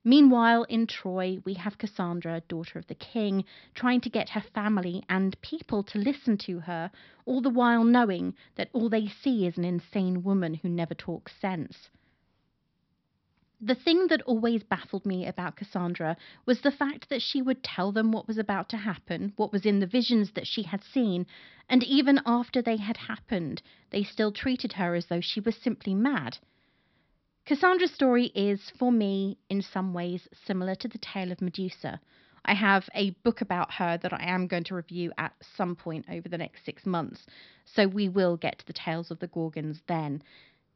Meanwhile, in Troy, we have Cassandra, daughter of the king, trying to get her family and people to listen to her, all the while knowing that all they see is an insane woman who never talks sense. The thing that always baffled me about Cassandra was the fact that she would tell them what was about to happen, what was in the visions that she had seen, and even after they had happened, they still treated her as though she was simply mad. Cassandra's story is, for me, in some ways similar to the tale of Medusa. I have a book about her that I am going to review at some point over the next six months, so we will get to the tales of the Gorgons then.